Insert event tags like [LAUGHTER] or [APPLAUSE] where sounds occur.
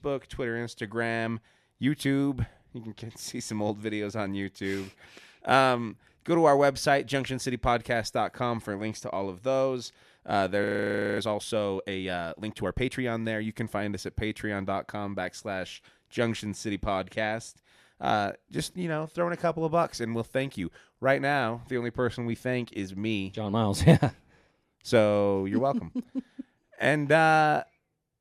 Twitter, Instagram YouTube, you can get, see some old videos on YouTube. Um, go to our website, junctioncitypodcast.com, for links to all of those. Uh, there's also a uh, link to our Patreon there. You can find us at patreon.com backslash junctioncitypodcast. Uh, just, you know, throw in a couple of bucks, and we'll thank you. Right now, the only person we thank is me. John Miles, yeah. So, you're welcome. [LAUGHS] and uh,